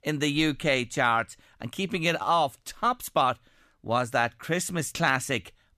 in the UK charts, and keeping it off top spot was that Christmas classic,